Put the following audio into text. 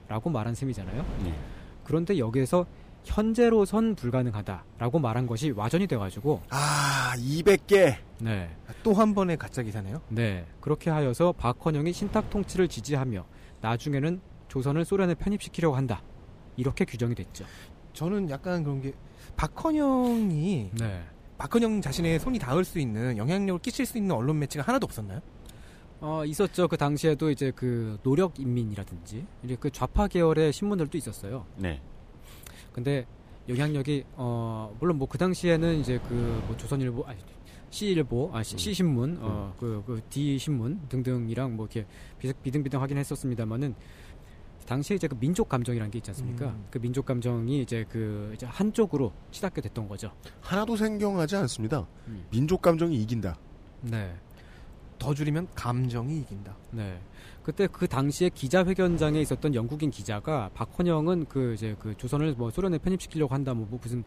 말한 셈이잖아요. 네. 그런데 여기에서 현재로선 불가능하다라고 말한 것이 와전이 돼가지고. 아, 200개! 네. 또한 번에 가짜 기사네요? 네. 그렇게 하여서 박헌영이 신탁 통치를 지지하며, 나중에는 조선을 소련에 편입시키려고 한다. 이렇게 규정이 됐죠. 저는 약간 그런 게, 박헌영이, 네. 박헌영 자신의 손이 닿을 수 있는, 영향력을 끼칠 수 있는 언론 매체가 하나도 없었나요? 어, 있었죠. 그 당시에도 이제 그 노력인민이라든지, 이제 그 좌파계열의 신문들도 있었어요. 네. 근데 영향력이 어 물론 뭐그 당시에는 이제 그뭐 조선일보 아 시일보 아 시신문 어 음. 어그그 디신문 등등이랑 뭐 이렇게 비등 비등 확인했었습니다만은 당시에 이제 그 민족 감정이란 게 있지 않습니까? 음. 그 민족 감정이 이제 그 이제 한쪽으로 치닫게 됐던 거죠. 하나도 생경하지 않습니다. 음. 민족 감정이 이긴다. 네. 더 줄이면 감정이 이긴다. 네. 그때 그 당시에 기자 회견장에 있었던 영국인 기자가 박헌영은 그 이제 그 조선을 뭐 소련에 편입시키려고 한다 뭐 무슨